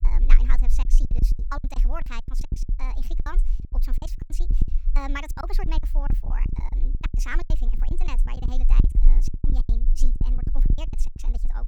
nou, in How to Have Sex zie je dus die alomtegenwoordigheid van seks... Uh, in Griekenland op zo'n feestvakantie. Um, maar dat is ook een soort metafoor voor um, nou, de samenleving en voor internet... waar je de hele tijd uh, seks om je heen ziet en wordt geconfronteerd met seks. En dat je het